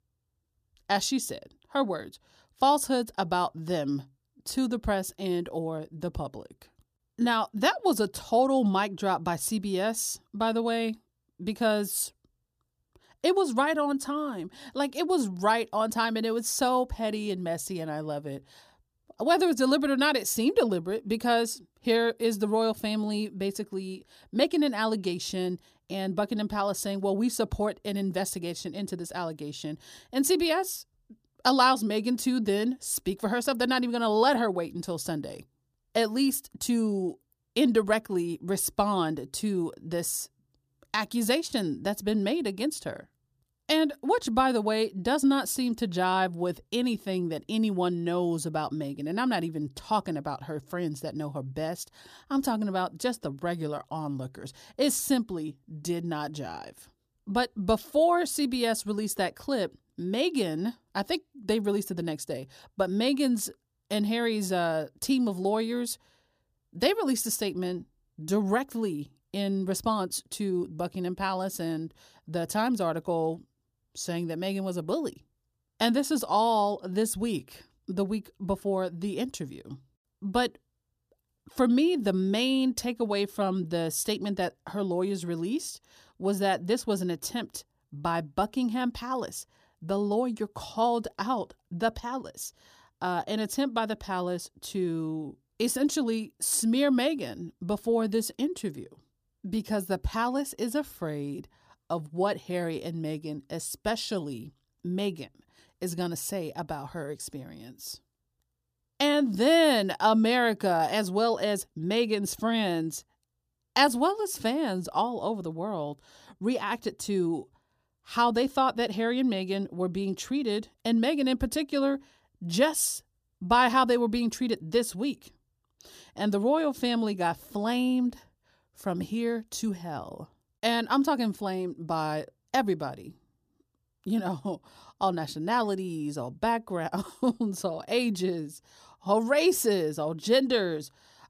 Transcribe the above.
as she said her words falsehoods about them to the press and or the public now that was a total mic drop by cbs by the way because it was right on time like it was right on time and it was so petty and messy and i love it whether it was deliberate or not it seemed deliberate because here is the royal family basically making an allegation and Buckingham Palace saying, well, we support an investigation into this allegation. And CBS allows Megan to then speak for herself. They're not even going to let her wait until Sunday, at least to indirectly respond to this accusation that's been made against her and which by the way does not seem to jive with anything that anyone knows about Megan and i'm not even talking about her friends that know her best i'm talking about just the regular onlookers it simply did not jive but before cbs released that clip megan i think they released it the next day but megan's and harry's uh, team of lawyers they released a statement directly in response to buckingham palace and the times article Saying that Meghan was a bully. And this is all this week, the week before the interview. But for me, the main takeaway from the statement that her lawyers released was that this was an attempt by Buckingham Palace. The lawyer called out the palace, uh, an attempt by the palace to essentially smear Meghan before this interview because the palace is afraid. Of what Harry and Meghan, especially Meghan, is gonna say about her experience. And then America, as well as Meghan's friends, as well as fans all over the world, reacted to how they thought that Harry and Meghan were being treated, and Meghan in particular, just by how they were being treated this week. And the royal family got flamed from here to hell. And I'm talking flamed by everybody, you know, all nationalities, all backgrounds, all ages, all races, all genders.